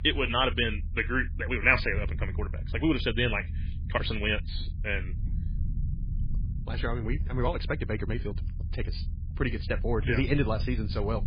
It would not have been the group that we would now say are up and coming quarterbacks. Like we would have said then, like Carson Wentz and last year. I mean, we I mean, we all expected Baker Mayfield to take a pretty good step forward because yeah. he ended last season so well.